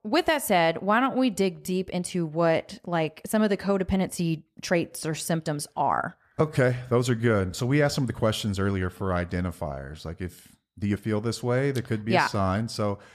with that said why don't we dig deep into what like some of the codependency traits or symptoms are okay those are good so we asked some of the questions earlier for identifiers like if do you feel this way that could be yeah. a sign so